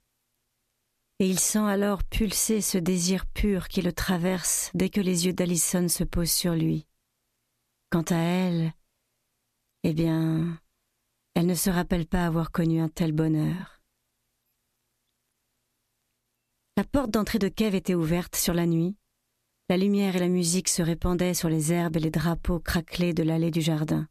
et il sent alors pulser ce désir pur qui le traverse dès que les yeux d'Alison se posent sur lui. Quant à elle, eh bien, elle ne se rappelle pas avoir connu un tel bonheur. La porte d'entrée de Kev était ouverte sur la nuit, la lumière et la musique se répandaient sur les herbes et les drapeaux craquelés de l'allée du jardin.